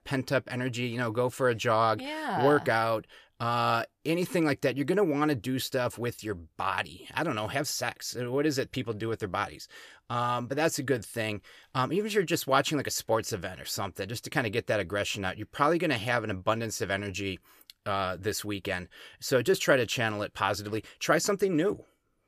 pent up energy you know go for a jog yeah. workout uh, anything like that, you're gonna want to do stuff with your body. I don't know, have sex. What is it people do with their bodies? Um, but that's a good thing. Um, even if you're just watching like a sports event or something, just to kind of get that aggression out, you're probably gonna have an abundance of energy uh, this weekend. So just try to channel it positively. Try something new,